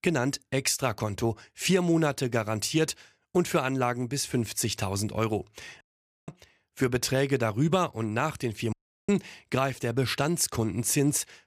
genannt Extrakonto. Vier Monate garantiert und für Anlagen bis 50.000 Euro. Aber... Für Beträge darüber und nach den vier Monaten greift der Bestandskundenzins